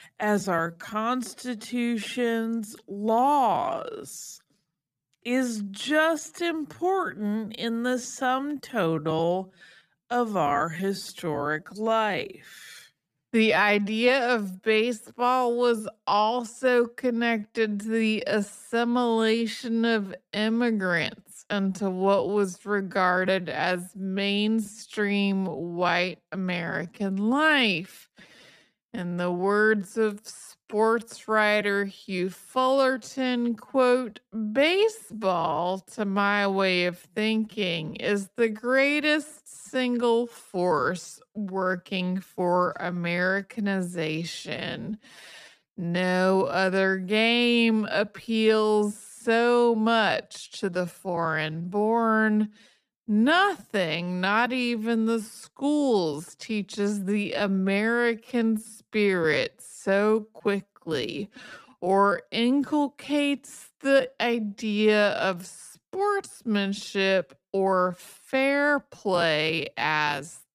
as our Constitution's laws. Is just important in the sum total of our historic life. The idea of baseball was also connected to the assimilation of immigrants into what was regarded as mainstream white American life. In the words of sports writer Hugh Fullerton, quote, baseball, to my way of thinking, is the greatest single force working for Americanization. No other game appeals so much to the foreign born. Nothing, not even the schools, teaches the American spirit so quickly or inculcates the idea of sportsmanship or fair play as